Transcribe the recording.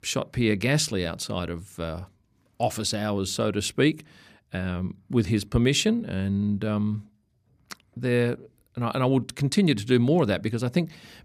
shot Pierre Gasly outside of uh, office hours, so to speak, um, with his permission, and um, there. And I, and I will continue to do more of that because I think